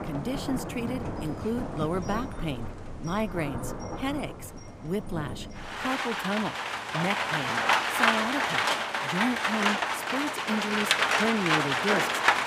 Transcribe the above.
Conditions treated include lower back pain, migraines, headaches, whiplash, carpal tunnel, neck pain, sciatica, joint pain, sports injuries, herniated discs,